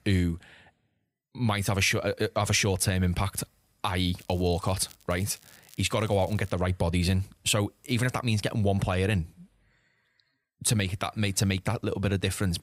might have a, have a short-term impact, i.e. a walk right? He's got to go out and get the right bodies in. So even if that means getting one player in, to make it that, made to make that little bit of difference,